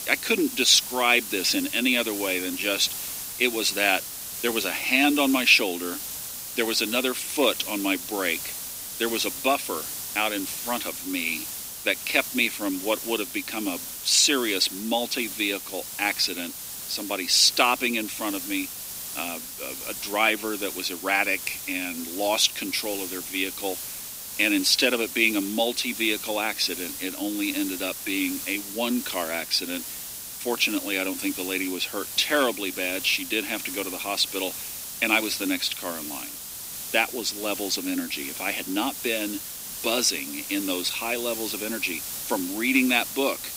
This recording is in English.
I, I couldn't describe this in any other way than just it was that there was a hand on my shoulder there was another foot on my brake there was a buffer out in front of me that kept me from what would have become a serious multi-vehicle accident somebody stopping in front of me uh, a driver that was erratic and lost control of their vehicle. And instead of it being a multi vehicle accident, it only ended up being a one car accident. Fortunately, I don't think the lady was hurt terribly bad. She did have to go to the hospital, and I was the next car in line. That was levels of energy. If I had not been buzzing in those high levels of energy from reading that book,